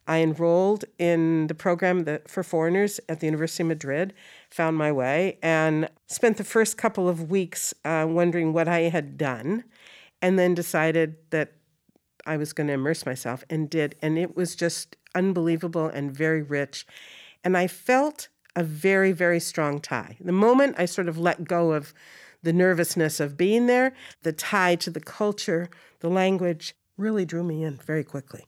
I enrolled in the program for foreigners at the University of Madrid, found my way, and spent the first couple of weeks uh, wondering what I had done, and then decided that I was going to immerse myself and did. And it was just unbelievable and very rich. And I felt a very, very strong tie. The moment I sort of let go of the nervousness of being there, the tie to the culture, the language, really drew me in very quickly.